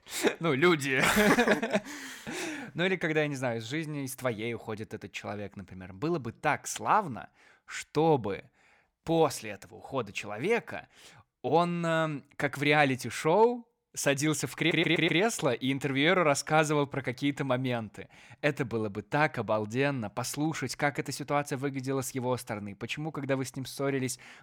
Ну, люди. Ну или когда, я не знаю, из жизни, из твоей уходит этот человек, например. Было бы так славно, чтобы после этого ухода человека он, как в реалити-шоу, садился в кресло и интервьюеру рассказывал про какие-то моменты. Это было бы так обалденно послушать, как эта ситуация выглядела с его стороны, почему, когда вы с ним ссорились,